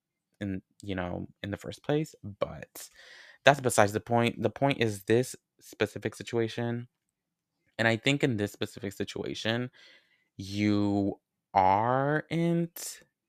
in you know in the first place. But that's besides the point. The point is this specific situation, and I think in this specific situation, you aren't